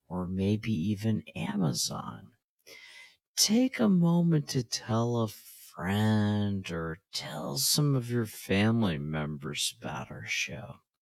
or maybe even Amazon. Take a moment to tell a friend or tell some of your family members about our show.